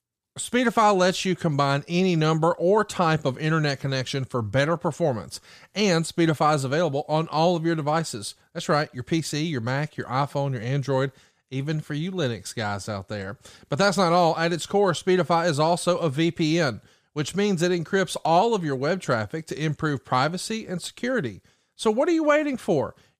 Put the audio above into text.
Speedify lets you combine any number or type of internet connection for better performance. And Speedify is available on all of your devices. That's right, your PC, your Mac, your iPhone, your Android, even for you Linux guys out there. But that's not all. At its core, Speedify is also a VPN, which means it encrypts all of your web traffic to improve privacy and security. So, what are you waiting for?